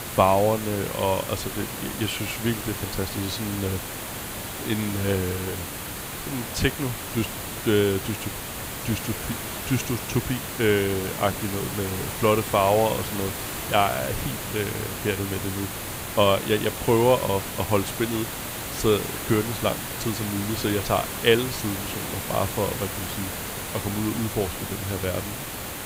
farverne, og altså, det, jeg, jeg synes virkelig det er fantastisk. Det er sådan øh, en, øh, sådan techno-dystopi-agtig noget, med flotte farver og sådan noget. Jeg er helt øh, pjertet med det nu. Og jeg, jeg prøver at, at holde spillet, så kører den så lang tid som muligt så jeg tager alle side bare for hvad kan man sige at komme ud og udforske den her verden.